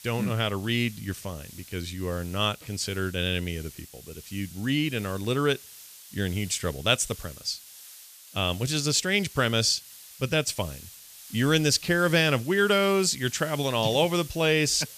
mm-hmm. know how to read, you're fine because you are not considered an enemy of the people. But if you read and are literate, you're in huge trouble. That's the premise, um, which is a strange premise, but that's fine. You're in this caravan of weirdos. You're traveling all over the place